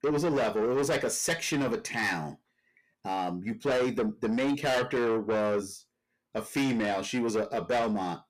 it was it was a level it was like a section of a town um you played, the the main character was a female she was a, a belmont